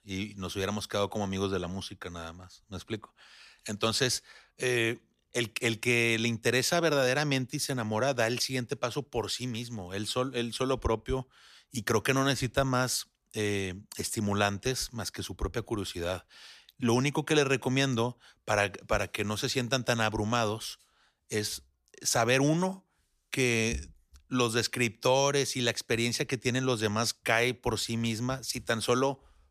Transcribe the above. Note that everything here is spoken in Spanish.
Y nos hubiéramos quedado como amigos de la música, nada más. Me explico. Entonces, eh, el, el que le interesa verdaderamente y se enamora, da el siguiente paso por sí mismo. Él, sol, él solo propio. Y creo que no necesita más eh, estimulantes más que su propia curiosidad. Lo único que les recomiendo para, para que no se sientan tan abrumados es saber uno que los descriptores y la experiencia que tienen los demás cae por sí misma si tan solo